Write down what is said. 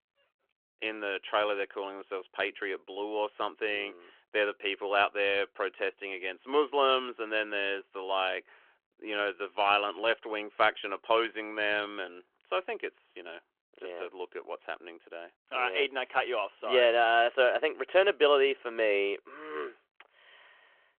In the trailer, they're calling themselves Patriot Blue or something. Mm. They're the people out there protesting against Muslims, and then there's the like, you know, the violent left-wing faction opposing them. And so I think it's you know just to yeah. look at what's happening today. All right, yeah. Eden, I cut you off. So yeah, no, so I think returnability for me,